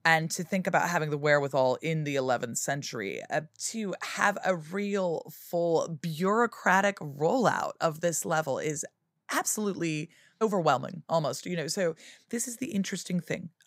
and to think about having the wherewithal in the 11th century uh, to have a real full bureaucratic rollout of this level is Absolutely overwhelming, almost. You know, so this is the interesting thing